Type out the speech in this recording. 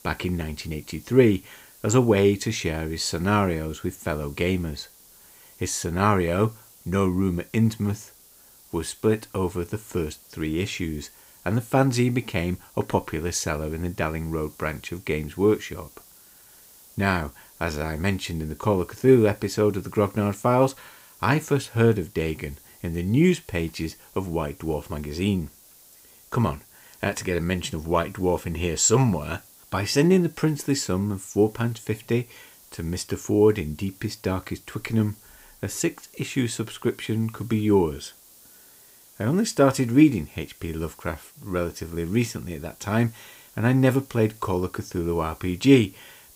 as a way to share his scenarios with fellow gamers. His scenario, No Rumour Intimeth, was split over the first three issues, and the fanzine became a popular seller in the Dalling Road branch of Games Workshop. Now, as I mentioned in the Call of Cthulhu episode of the Grognard Files, I first heard of Dagon in the news pages of White Dwarf magazine. Come on, I had to get a mention of White Dwarf in here somewhere. By sending the princely sum of £4.50 to Mr. Ford in deepest, darkest Twickenham, a six issue subscription could be yours. I only started reading H.P. Lovecraft relatively recently at that time and I never played Call of Cthulhu RPG,